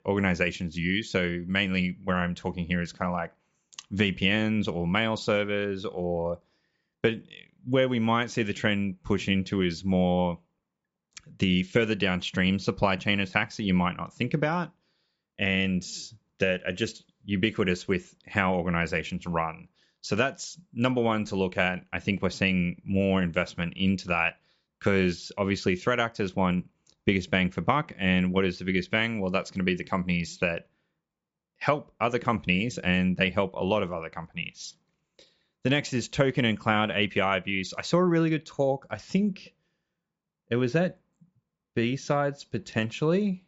organizations use so mainly where i'm talking here is kind of like vpns or mail servers or but where we might see the trend push into is more the further downstream supply chain attacks that you might not think about and that are just ubiquitous with how organizations run. So that's number one to look at. I think we're seeing more investment into that because obviously threat actors want biggest bang for buck. And what is the biggest bang? Well, that's going to be the companies that help other companies and they help a lot of other companies. The next is token and cloud API abuse. I saw a really good talk. I think it was at B Sides potentially.